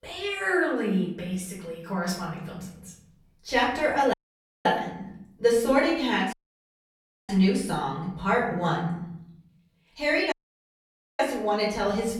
barely basically corresponding film scenes. Chapter 11. The Sorting Hat's New Song, Part 1. Harry doesn't want to tell his